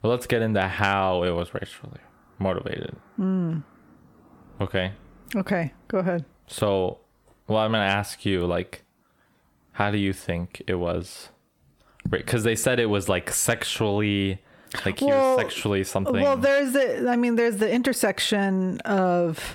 Well, let's get into how it was racially motivated mm okay okay go ahead so well I'm gonna ask you like how do you think it was because they said it was like sexually like you well, sexually something well there's the I mean there's the intersection of